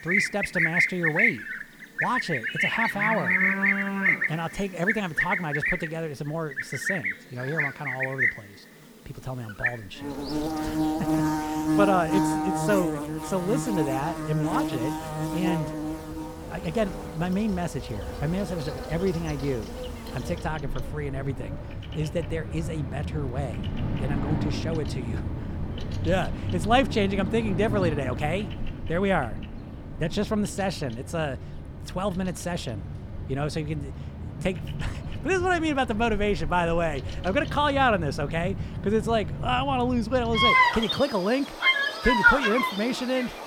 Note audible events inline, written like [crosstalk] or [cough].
three steps to master your weight watch it it's a half hour and i'll take everything i've been talking about I just put together it's a more succinct you know here i'm all kind of all over the place people tell me i'm bald and shit [laughs] but uh it's it's so so listen to that and watch it and Again, my main message here, my main message of everything I do on TikTok and for free and everything is that there is a better way and I'm going to show it to you. [laughs] yeah, it's life changing. I'm thinking differently today. Okay, there we are. That's just from the session. It's a 12 minute session, you know, so you can take. [laughs] but this is what I mean about the motivation, by the way. I'm going to call you out on this. Okay, because it's like, oh, I want to lose weight. I'll lose weight. Can you click a link? can you put your information in